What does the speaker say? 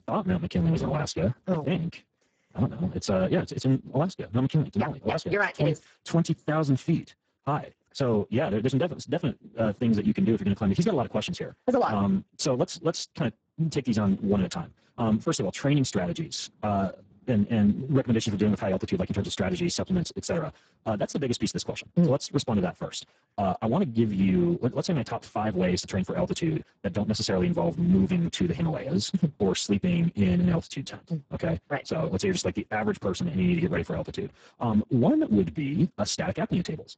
thought Mount McKinley was in Alaska. Oh. I think, I don't know. It's, uh, yeah, it's, it's in Alaska. Mount McKinley, Denali, yeah. Alaska. Yeah. You're right. 20, it is. 20,000 feet high. So yeah, there, there's some defi- definite uh, things that you can do if you're going to climb. He's got a lot of questions here. There's a lot. Um, so let's let's kind of take these on one at a time. Um, first of all, training strategies uh, and and recommendations for dealing with high altitude, like in terms of strategies, supplements, etc. Uh, that's the biggest piece of this question. Mm-hmm. So let's respond to that first. Uh, I want to give you let, let's say my top five ways to train for altitude that don't necessarily involve moving to the himalayas mm-hmm. or sleeping in an altitude tent mm. okay right so let's say you're just like the average person and you need to get ready for altitude um, one would be a static apnea tables